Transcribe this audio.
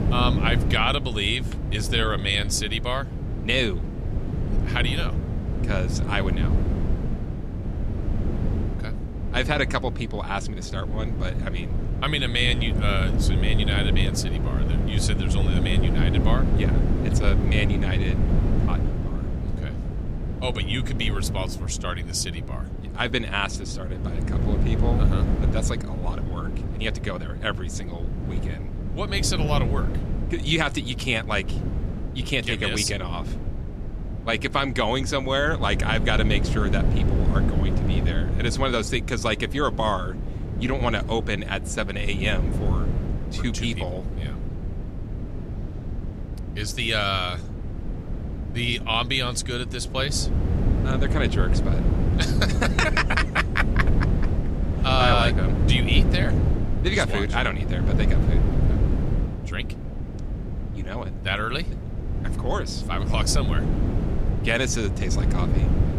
Um, I've got to believe. Is there a Man City bar? No. How do you know? Because I would know. Okay. I've had a couple people ask me to start one, but I mean. I mean a man, uh, so Man United, Man City bar. You said there's only the Man United bar. Yeah, it's a Man United, Tottenham bar. Okay. Oh, but you could be responsible for starting the City bar. I've been asked to start it by a couple of people, uh-huh. but that's like a lot of work, and you have to go there every single weekend. What makes it a lot of work? You have to. You can't like, you can't, can't take miss. a weekend off. Like if I'm going somewhere, like I've got to make sure that people are going to be there, and it's one of those things because like if you're a bar. You don't want to open at seven AM for two, for two people. people. Yeah. Is the uh the ambiance good at this place? Uh, they're kind of jerks, but uh, I like them. Do you eat there? They've you got food. Watch, I don't but... eat there, but they got food. Okay. Drink? You know it. That early? of course. Five o'clock somewhere. Get it to taste like coffee.